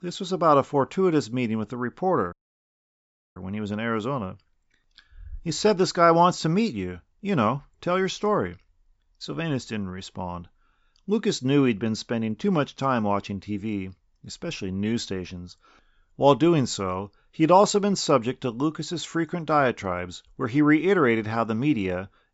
was about a fortuitous meeting with the reporter when he was in Arizona. He said this guy wants to meet you. You know, tell your story. Sylvanus didn't respond. Lucas knew he'd been spending too much time watching T V, especially news stations. While doing so, he'd also been subject to Lucas's frequent diatribes, where he reiterated how the media,